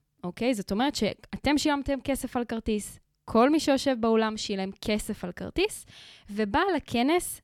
אוקיי? זאת אומרת שאתם שילמתם כסף על כרטיס, כל מי שיושב באולם שילם כסף על כרטיס, ובעל הכנס